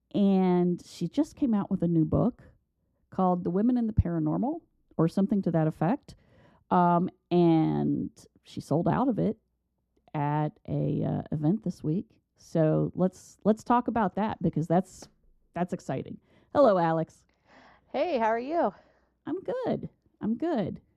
And she just came out with a new book called The Women in the Paranormal. Or something to that effect, um, and she sold out of it at a uh, event this week. So let's let's talk about that because that's that's exciting. Hello, Alex. Hey, how are you? I'm good. I'm good.